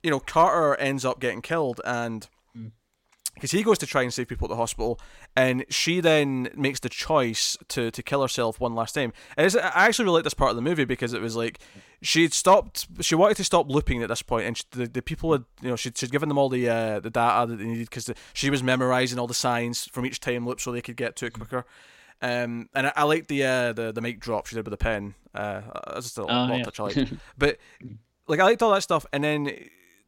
you know, Carter ends up getting killed and because he goes to try and save people at the hospital, and she then makes the choice to, to kill herself one last time. And I actually really like this part of the movie because it was like she would stopped. She wanted to stop looping at this point, and she, the, the people had you know she would given them all the uh, the data that they needed because the, she was memorizing all the signs from each time loop so they could get to it quicker. Um, and I, I liked the uh, the the make drop she did with the pen. Uh, That's just a oh, little, yeah. little touch I liked. But like I liked all that stuff, and then